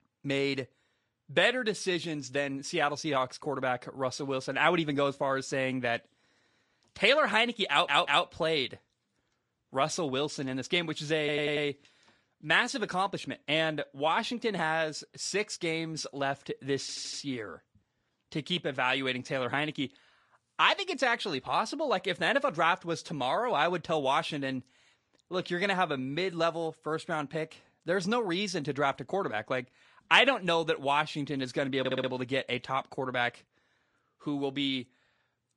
made better decisions than Seattle Seahawks quarterback Russell Wilson. I would even go as far as saying that Taylor Heineke outplayed. Russell Wilson in this game, which is a massive accomplishment. And Washington has six games left this year to keep evaluating Taylor Heineke. I think it's actually possible. Like, if the NFL draft was tomorrow, I would tell Washington, look, you're going to have a mid level first round pick. There's no reason to draft a quarterback. Like, I don't know that Washington is going to be able to get a top quarterback who will be